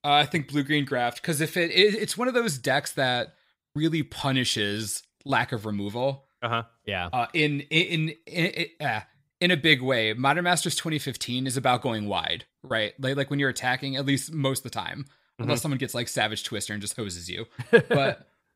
I think Blue Green Graft, because if it, it it's one of those decks that really punishes lack of removal. Uh-huh. Yeah. Uh huh. In, in, in, in, yeah. In a big way, Modern Masters 2015 is about going wide, right? Like, like when you're attacking, at least most of the time, mm-hmm. unless someone gets like Savage Twister and just hoses you. but